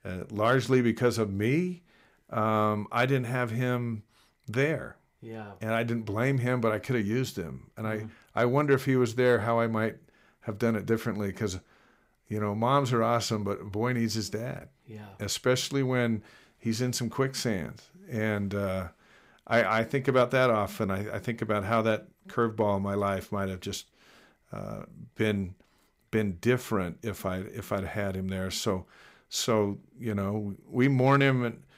largely because of me um, I didn't have him there yeah and I didn't blame him but I could have used him and I mm-hmm. I wonder if he was there how I might have done it differently cuz you know moms are awesome but a boy needs his dad yeah especially when he's in some quicksand and uh I, I think about that often. I, I think about how that curveball in my life might have just uh, been been different if I if I'd had him there. So so you know we mourn him